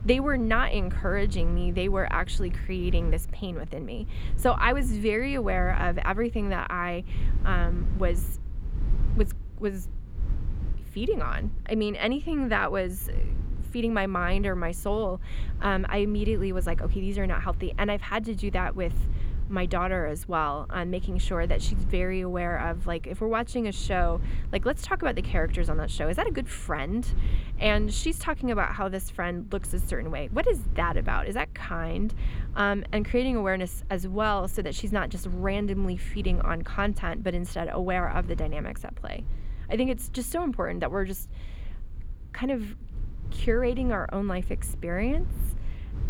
they were not encouraging me they were actually creating this pain within me so i was very aware of everything that i um, was was was feeding on. I mean anything that was feeding my mind or my soul, um, I immediately was like, okay, these are not healthy. And I've had to do that with my daughter as well on um, making sure that she's very aware of like if we're watching a show, like let's talk about the characters on that show. Is that a good friend? And she's talking about how this friend looks a certain way. What is that about? Is that kind? Um, and creating awareness as well so that she's not just randomly feeding on content, but instead aware of the dynamics at play. I think it's just so important that we're just kind of curating our own life experience